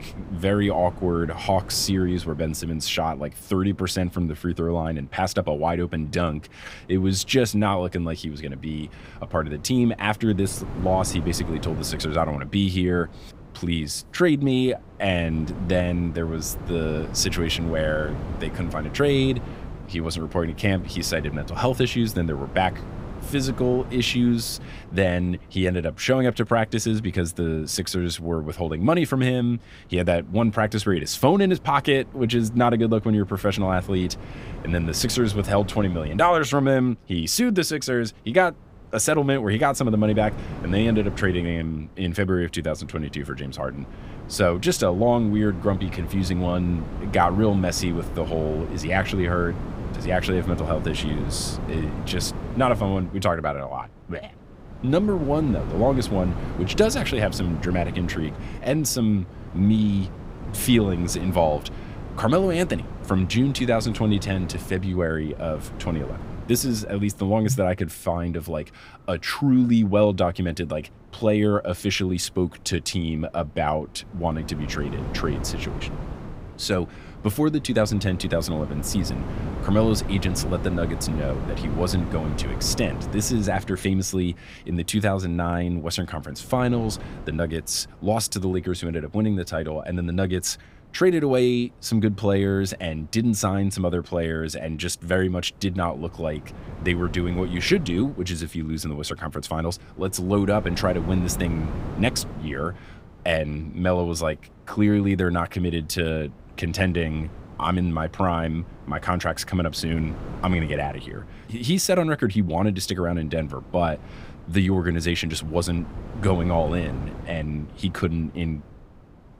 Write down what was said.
very awkward Hawks series where Ben Simmons shot like 30% from the free throw line and passed up a wide open dunk, it was just not looking like he was going to be a part of the team. After this loss, he basically told the Sixers, I don't want to be here. Please trade me. And then there was the situation where they couldn't find a trade. He wasn't reporting to camp. He cited mental health issues. Then there were back physical issues. Then he ended up showing up to practices because the Sixers were withholding money from him. He had that one practice where he had his phone in his pocket, which is not a good look when you're a professional athlete. And then the Sixers withheld $20 million from him. He sued the Sixers. He got a settlement where he got some of the money back, and they ended up trading him in February of 2022 for James Harden. So just a long, weird, grumpy, confusing one. It got real messy with the whole: is he actually hurt? Does he actually have mental health issues? It just not a fun one. We talked about it a lot. Yeah. Number one, though, the longest one, which does actually have some dramatic intrigue and some me feelings involved. Carmelo Anthony from June 2010 to February of 2011. This is at least the longest that I could find of like a truly well documented, like player officially spoke to team about wanting to be traded trade situation. So before the 2010 2011 season, Carmelo's agents let the Nuggets know that he wasn't going to extend. This is after famously in the 2009 Western Conference Finals, the Nuggets lost to the Lakers who ended up winning the title. And then the Nuggets traded away some good players and didn't sign some other players and just very much did not look like they were doing what you should do which is if you lose in the western conference finals let's load up and try to win this thing next year and mello was like clearly they're not committed to contending i'm in my prime my contract's coming up soon i'm going to get out of here he said on record he wanted to stick around in denver but the organization just wasn't going all in and he couldn't in